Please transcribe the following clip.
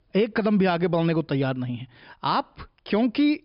एक कदम भी आगे बढ़ने को तैयार नहीं हैं आप क्योंकि